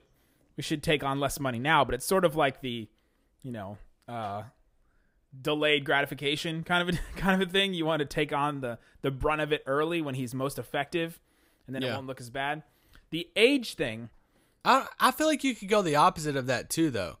we should take on less money now. But it's sort of like the you know uh, delayed gratification kind of a, kind of a thing. You want to take on the the brunt of it early when he's most effective, and then yeah. it won't look as bad. The age thing, I I feel like you could go the opposite of that too, though.